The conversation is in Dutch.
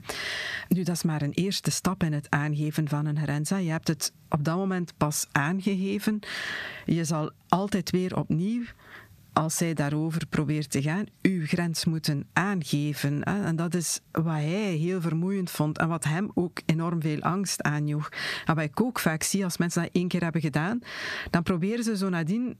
Nu, dat is maar een eerste stap in het aangeven van een herenza. Je hebt het op dat moment pas aangegeven. Je zal altijd weer opnieuw als zij daarover probeert te gaan, uw grens moeten aangeven. En dat is wat hij heel vermoeiend vond en wat hem ook enorm veel angst aanjoeg. En wat ik ook vaak zie, als mensen dat één keer hebben gedaan, dan proberen ze zo nadien...